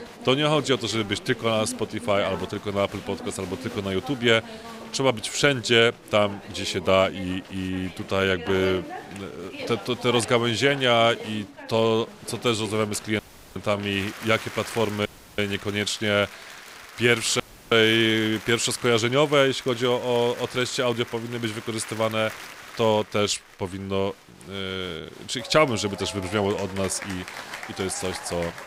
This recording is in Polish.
To nie chodzi o to, żeby być tylko na Spotify albo tylko na Apple Podcast albo tylko na YouTubie. Trzeba być wszędzie tam, gdzie się da i, i tutaj jakby te, te, te rozgałęzienia i to, co też rozmawiamy z klientami, jakie platformy niekoniecznie pierwsze, i, pierwsze skojarzeniowe, jeśli chodzi o, o, o treści audio, powinny być wykorzystywane, to też powinno. Yy, czyli chciałbym, żeby też wybrzmiało od nas, i, i to jest coś, co,